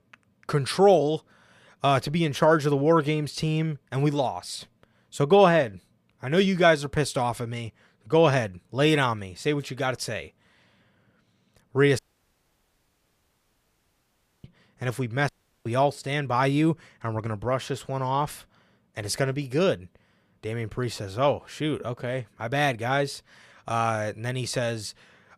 control uh to be in charge of the War Games team and we lost. So go ahead. I know you guys are pissed off at me. Go ahead. Lay it on me. Say what you got to say. Rhea and if we mess we all stand by you, and we're going to brush this one off, and it's going to be good." Damien Priest says, "Oh, shoot. Okay. My bad, guys." Uh, and then he says